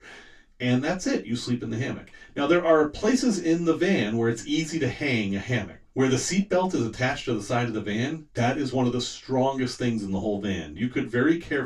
And that's it, you sleep in the hammock. Now, there are places in the van where it's easy to hang a hammock. Where the seatbelt is attached to the side of the van, that is one of the strongest things in the whole van. You could very